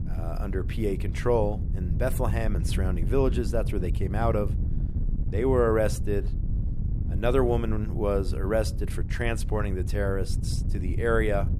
uh, under PA control in Bethlehem and surrounding villages. That's where they came out of. They were arrested. Another woman was arrested for transporting the terrorists to the area